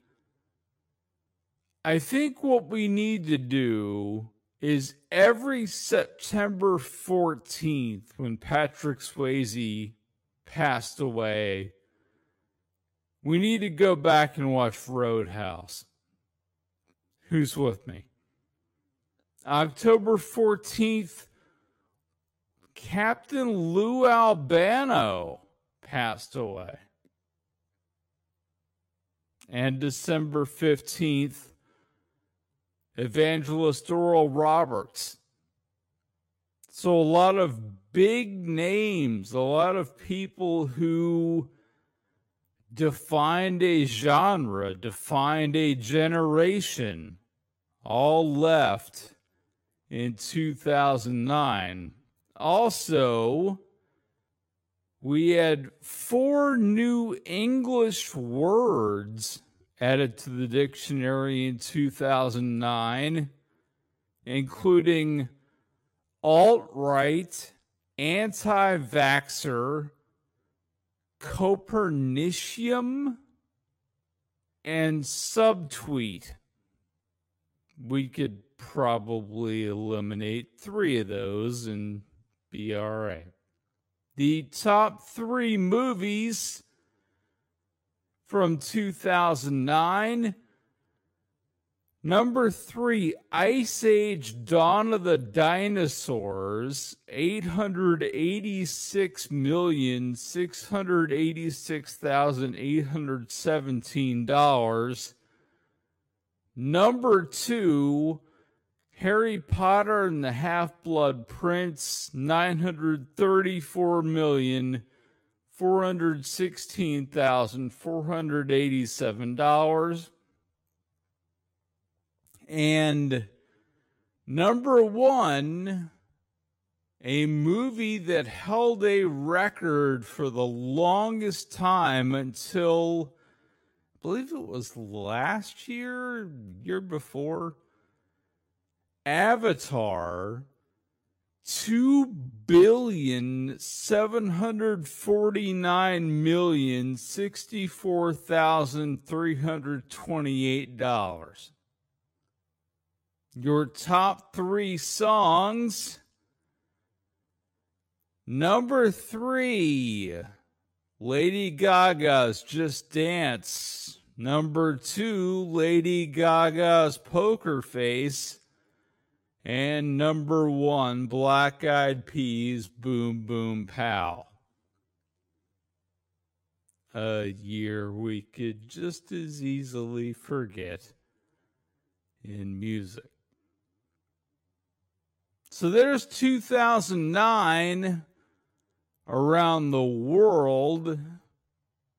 I think what we need to do is every September 14th, when Patrick Swayze passed away, we need to go back and watch Roadhouse. Who's with me? October 14th, Captain Lou Albano passed away. And December 15th, Evangelist Oral Roberts. So, a lot of big names, a lot of people who defined a genre, defined a generation, all left in 2009. Also, we had four new English words added to the dictionary in 2009, including alt right, anti vaxxer, Copernicium. And subtweet. We could probably eliminate three of those and be all right. The top three movies from 2009 number three, Ice Age Dawn of the Dinosaurs, $886,686,817. Number two, Harry Potter and the Half Blood Prince, $934,416,487. And number one, a movie that held a record for the longest time until. I believe it was last year, year before. Avatar, two billion seven hundred forty nine million sixty four thousand three hundred twenty eight dollars. Your top three songs: number three, Lady Gaga's "Just Dance"; number two, Lady Gaga's "Poker Face"; and number one, Black Eyed Peas' "Boom Boom Pal. A year we could just as easily forget in music. So there's 2009 around the world.